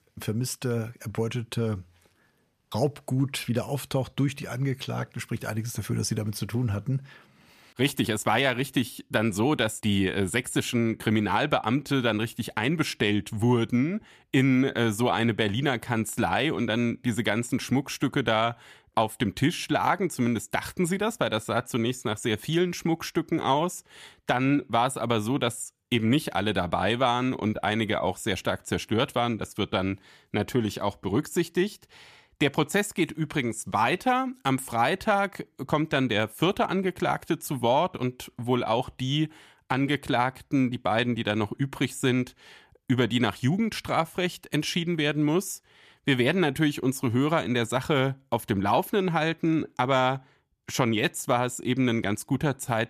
vermisste, erbeutete Raubgut wieder auftaucht durch die Angeklagten, spricht einiges dafür, dass sie damit zu tun hatten. Richtig, es war ja richtig dann so, dass die äh, sächsischen Kriminalbeamte dann richtig einbestellt wurden in äh, so eine Berliner Kanzlei und dann diese ganzen Schmuckstücke da auf dem Tisch lagen. Zumindest dachten sie das, weil das sah zunächst nach sehr vielen Schmuckstücken aus. Dann war es aber so, dass eben nicht alle dabei waren und einige auch sehr stark zerstört waren. Das wird dann natürlich auch berücksichtigt. Der Prozess geht übrigens weiter. Am Freitag kommt dann der vierte Angeklagte zu Wort und wohl auch die Angeklagten, die beiden, die da noch übrig sind, über die nach Jugendstrafrecht entschieden werden muss. Wir werden natürlich unsere Hörer in der Sache auf dem Laufenden halten, aber Schon jetzt war es eben ein ganz guter